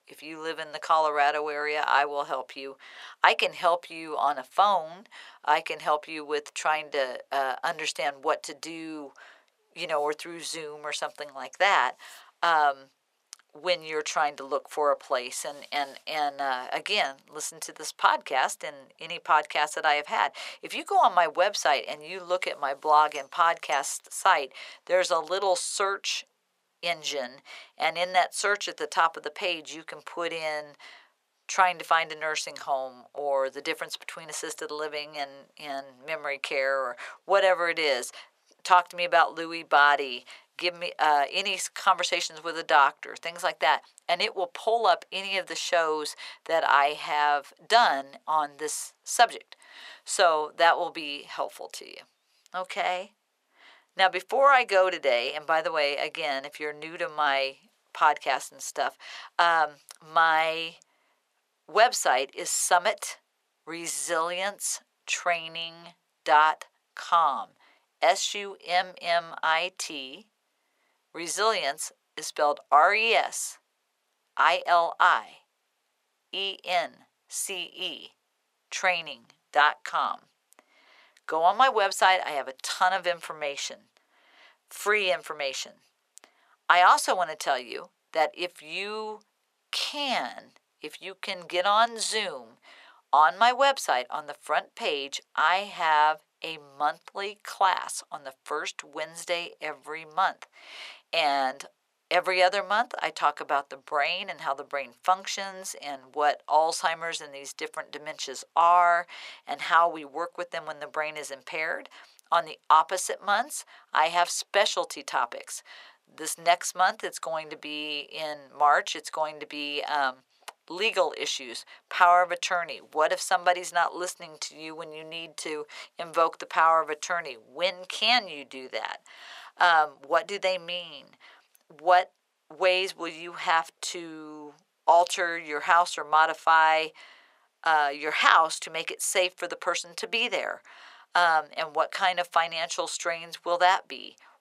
If you live in the Colorado area, I will help you. I can help you on a phone. I can help you with trying to uh, understand what to do, you know, or through Zoom or something like that, um, when you're trying to look for a place. And and and uh, again, listen to this podcast and any podcast that I have had. If you go on my website and you look at my blog and podcast site, there's a little search engine. and in that search at the top of the page, you can put in trying to find a nursing home or the difference between assisted living and in memory care or whatever it is. Talk to me about Louie Body, give me uh, any conversations with a doctor, things like that. And it will pull up any of the shows that I have done on this subject. So that will be helpful to you. okay? Now, before I go today, and by the way, again, if you're new to my podcast and stuff, um, my website is summitresiliencetraining.com. S U M M I T. Resilience is spelled R E S I L I E N C E training.com. Go on my website, I have a ton of information, free information. I also want to tell you that if you can, if you can get on Zoom, on my website on the front page, I have a monthly class on the first Wednesday every month. And Every other month, I talk about the brain and how the brain functions and what Alzheimer's and these different dementias are and how we work with them when the brain is impaired. On the opposite months, I have specialty topics. This next month, it's going to be in March, it's going to be um, legal issues, power of attorney. What if somebody's not listening to you when you need to invoke the power of attorney? When can you do that? Um, what do they mean? what ways will you have to alter your house or modify uh, your house to make it safe for the person to be there um, and what kind of financial strains will that be